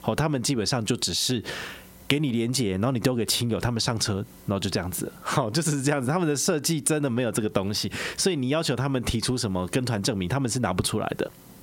好，他们基本上就只是给你连接，然后你丢给亲友，他们上车。然后就这样子，好，就是这样子。他们的设计真的没有这个东西，所以你要求他们提出什么跟团证明，他们是拿不出来的